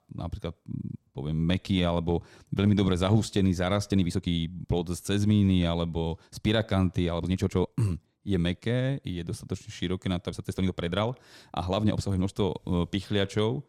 napríklad poviem, meký, alebo veľmi dobre zahustený, zarastený, vysoký plod z cezmíny, alebo z alebo z niečoho, čo je meké, je dostatočne široké na to, aby sa to nikto predral a hlavne obsahuje množstvo pichliačov,